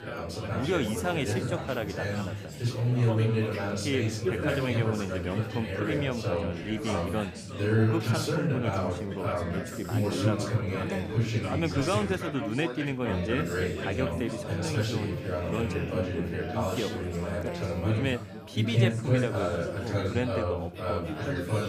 우려 이상의 실적 하락이 나타났다는 거예요. 특히 백화점의 경우는 이제 명품, 프리미엄, 가전, 리빙 이런 고급 상품군을 중심으로 매출이 많이 올라갔고요. 네. 반면 그 가운데서도 눈에 띄는 건 이제 가격 대비 성능이 좋은 그런 제품분의 인기였거든요. 그러니까 네. 요즘에 PB 제품이라고 해가지고 브랜드가 없거나